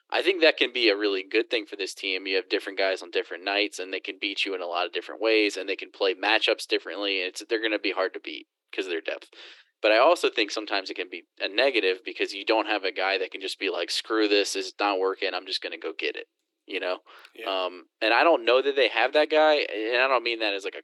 I think that can be a really good thing for this team. You have different guys on different nights and they can beat you in a lot of different ways and they can play matchups differently. And it's they're gonna be hard to beat because of their depth. But I also think sometimes it can be a negative because you don't have a guy that can just be like, screw this, it's not working. I'm just gonna go get it. You know, yeah. um, and I don't know that they have that guy, and I don't mean that as like a